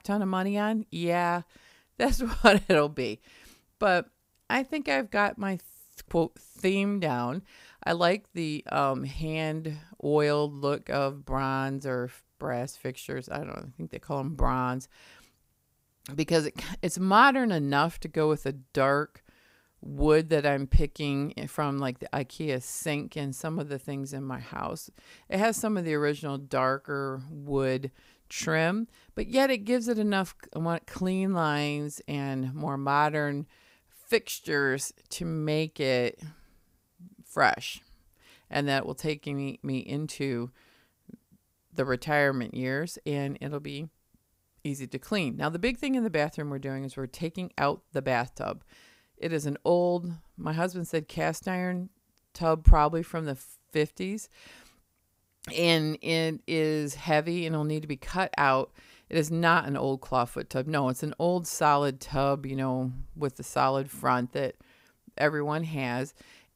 ton of money on. Yeah, that's what it'll be. But I think I've got my quote theme down. I like the um, hand oiled look of bronze or. Brass fixtures. I don't know. I think they call them bronze because it, it's modern enough to go with a dark wood that I'm picking from, like the IKEA sink and some of the things in my house. It has some of the original darker wood trim, but yet it gives it enough i want clean lines and more modern fixtures to make it fresh. And that will take me, me into the retirement years and it'll be easy to clean. Now the big thing in the bathroom we're doing is we're taking out the bathtub. It is an old, my husband said cast iron tub probably from the 50s and it is heavy and it'll need to be cut out. It is not an old clawfoot tub. No, it's an old solid tub, you know, with the solid front that everyone has.